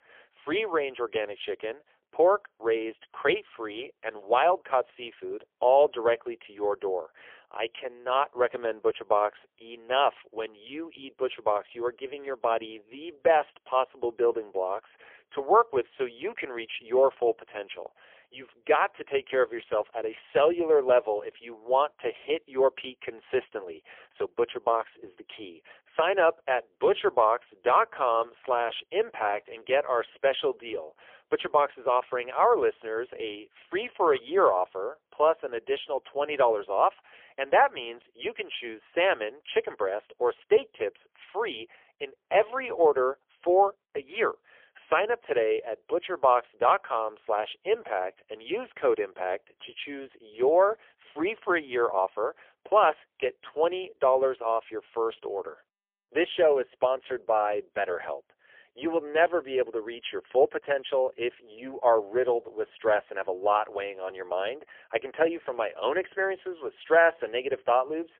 free range organic chicken pork raised crate free and wild caught seafood all directly to your door. I cannot recommend ButcherBox enough. When you eat ButcherBox, you are giving your body the best possible building blocks to work with so you can reach your full potential. You've got to take care of yourself at a cellular level if you want to hit your peak consistently. So ButcherBox is the key. Sign up at butcherbox.com/impact and get our special deal. ButcherBox is offering our listeners a free for a year offer plus an additional $20 off and that means you can choose salmon, chicken breast or steak tips free in every order for a year. Sign up today at butcherbox.com/impact and use code IMPACT to choose your free for a year offer plus get $20 off your first order. This show is sponsored by BetterHelp. You will never be able to reach your full potential if you are riddled with stress and have a lot weighing on your mind. I can tell you from my own experiences with stress and negative thought loops,